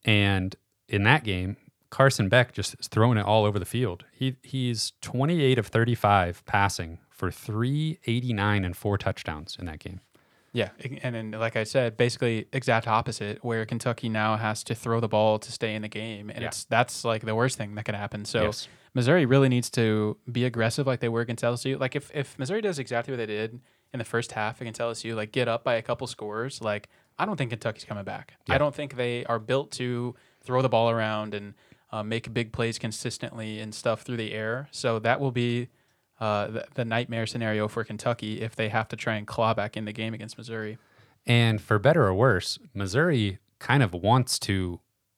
and in that game, Carson Beck just is throwing it all over the field. He he's twenty-eight of thirty-five passing for three eighty-nine and four touchdowns in that game. Yeah. And then like I said, basically exact opposite, where Kentucky now has to throw the ball to stay in the game. And yeah. it's that's like the worst thing that could happen. So yes. Missouri really needs to be aggressive like they were against LSU. Like if, if Missouri does exactly what they did in the first half against LSU, like get up by a couple scores, like I don't think Kentucky's coming back. Yeah. I don't think they are built to throw the ball around and uh, make big plays consistently and stuff through the air. So that will be uh, the, the nightmare scenario for Kentucky if they have to try and claw back in the game against Missouri. And for better or worse, Missouri kind of wants to